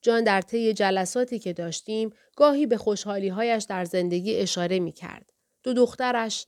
جان در طی جلساتی که داشتیم گاهی به خوشحالی هایش در زندگی اشاره می کرد. دو دخترش،